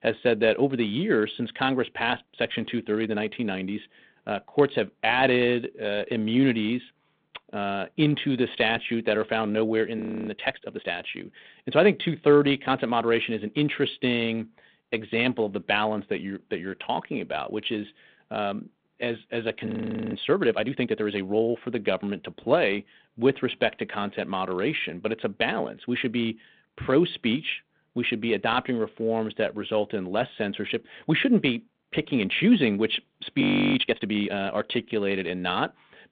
has said that over the years since Congress passed Section 230 in the 1990s, uh, courts have added uh, immunities uh, into the statute that are found nowhere in the text of the statute. And so, I think 230 content moderation is an interesting example of the balance that you're that you're talking about, which is. Um, as, as a conservative, I do think that there is a role for the government to play with respect to content moderation, but it's a balance. We should be pro speech. We should be adopting reforms that result in less censorship. We shouldn't be picking and choosing which speech gets to be uh, articulated and not.